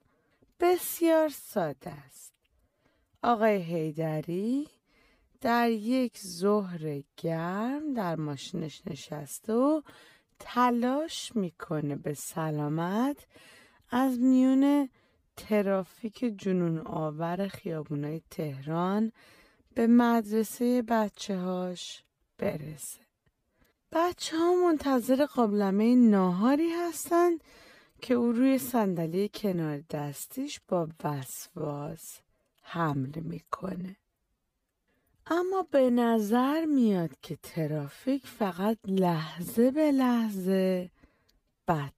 بسیار ساده است. آقای هیداری در یک ظهر گرم در ماشینش نشسته و تلاش میکنه به سلامت از میون ترافیک جنون آور خیابونای تهران به مدرسه بچه هاش برسه. بچه ها منتظر قبلمه ناهاری هستن که او روی صندلی کنار دستیش با وسواز حمله میکنه. اما به نظر میاد که ترافیک فقط لحظه به لحظه